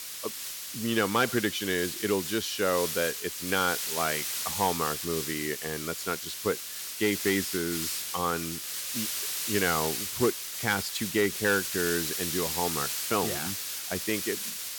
you know, my prediction is it'll just show that it's not like a Hallmark movie, and let's not just put gay faces on, you know, put cast two gay characters and do a Hallmark film. Yeah. I think it